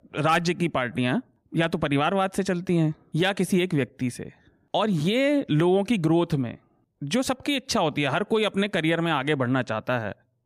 राज्य की पार्टियाँ या तो परिवारवाद से चलती हैं या किसी एक व्यक्ति से और ये लोगों की ग्रोथ में जो सबकी इच्छा होती है हर कोई अपने करियर में आगे बढ़ना चाहता है